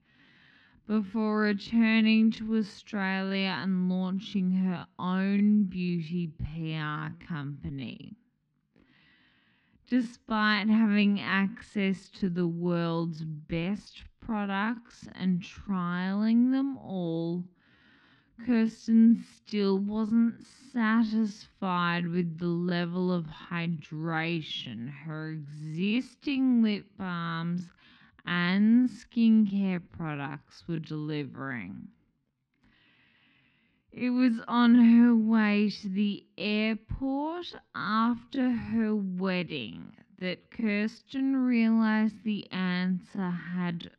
before returning to Australia and launching her own beauty PR company. Despite having access to the world's best products and trialing them all, Kirsten still wasn't satisfied with the level of hydration her existing lip balms and skincare products were delivering. It was on her way to the airport after her wedding that Kirsten realised the answer had